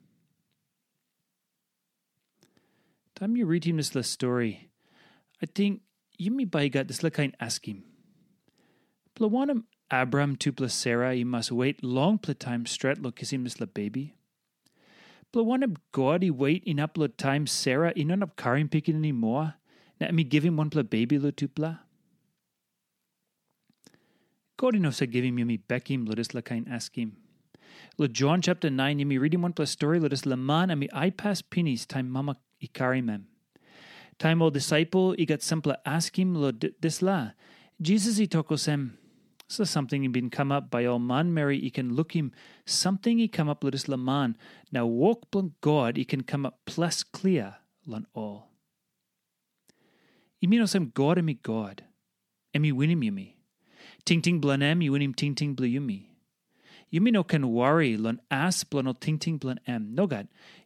time you read him this story i think yumi mi this disla kind ask him plawanum abram tu Sarah, you must wait long pla time stret lo kisssi baby. But one of God he wait in upload time Sarah he not of carrying picking any anymore. Let me give him one plus baby lotus pla. God he give him me back him lotus like ask him. Lot John chapter nine I me reading one plus story lotus the I me I pass pennies time mama I carry mem. Time old disciple he got simple ask him lotus la. Jesus he tokosem so something he been come up by your man, Mary. He can look him something he come up with us. now walk blunt God, he can come up plus clear lun all. You mean no some God I me God, am I win him you Ting ting blind am you win him ting ting you no can worry on ass blind no ting ting No God,